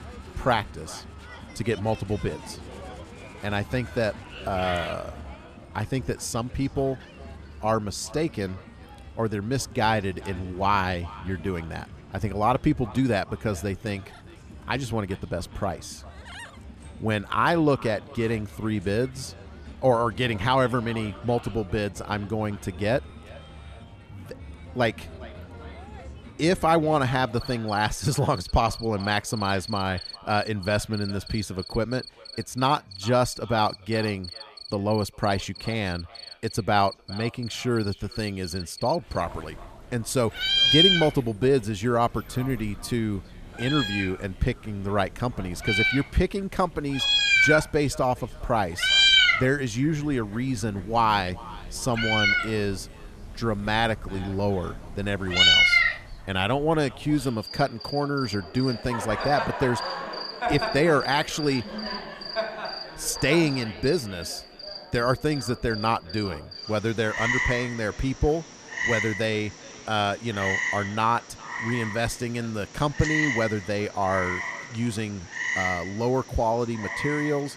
practice. To get multiple bids and I think that uh, I think that some people are mistaken or they're misguided in why you're doing that I think a lot of people do that because they think I just want to get the best price when I look at getting three bids or, or getting however many multiple bids I'm going to get th- like, if I want to have the thing last as long as possible and maximize my uh, investment in this piece of equipment, it's not just about getting the lowest price you can. It's about making sure that the thing is installed properly. And so, getting multiple bids is your opportunity to interview and picking the right companies. Because if you're picking companies just based off of price, there is usually a reason why someone is dramatically lower than everyone else. And I don't want to accuse them of cutting corners or doing things like that, but there's, if they are actually staying in business, there are things that they're not doing, whether they're underpaying their people, whether they, uh, you know, are not reinvesting in the company, whether they are using uh, lower quality materials